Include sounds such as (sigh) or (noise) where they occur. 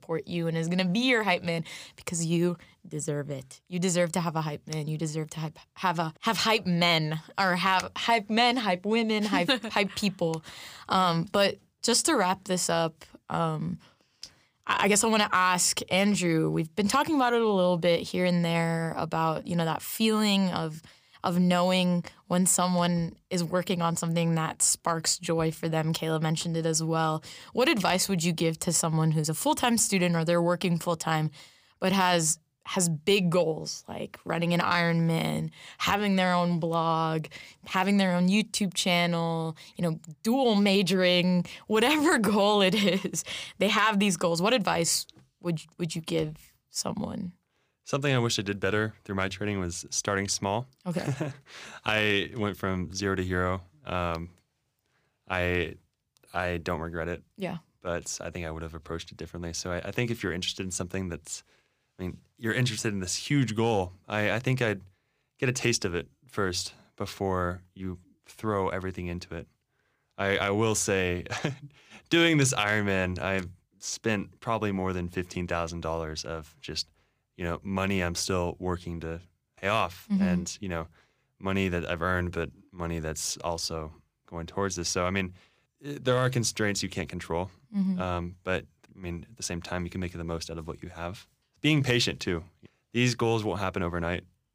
you and is going to be your hype man, because you deserve it. You deserve to have a hype man. You deserve to have, have a have hype men or have hype men, hype women, hype (laughs) hype people. Um, but just to wrap this up, um, I guess I want to ask Andrew. We've been talking about it a little bit here and there about you know that feeling of of knowing when someone is working on something that sparks joy for them. Kayla mentioned it as well. What advice would you give to someone who's a full time student or they're working full time, but has has big goals like running an Ironman, having their own blog, having their own YouTube channel, you know, dual majoring, whatever goal it is, they have these goals. What advice would you, would you give someone? Something I wish I did better through my training was starting small. Okay, (laughs) I went from zero to hero. Um, I I don't regret it. Yeah, but I think I would have approached it differently. So I, I think if you're interested in something that's I mean, you're interested in this huge goal. I, I think I'd get a taste of it first before you throw everything into it. I, I will say, (laughs) doing this Ironman, I've spent probably more than fifteen thousand dollars of just, you know, money. I'm still working to pay off, mm-hmm. and you know, money that I've earned, but money that's also going towards this. So, I mean, there are constraints you can't control, mm-hmm. um, but I mean, at the same time, you can make the most out of what you have being patient too. These goals won't happen overnight